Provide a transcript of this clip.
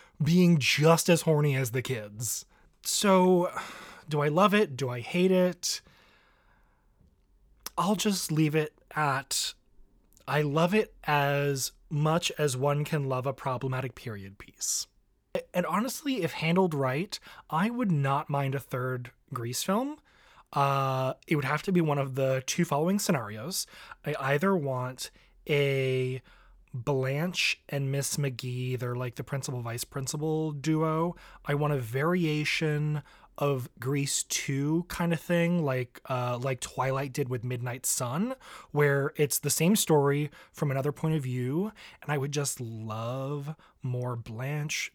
being just as horny as the kids. So, do I love it? Do I hate it? I'll just leave it at I love it as much as one can love a problematic period piece. And honestly, if handled right, I would not mind a third Grease film. Uh, it would have to be one of the two following scenarios. I either want a Blanche and Miss McGee—they're like the principal-vice principal duo. I want a variation of Grease Two kind of thing, like uh, like Twilight did with Midnight Sun, where it's the same story from another point of view, and I would just love. More Blanche,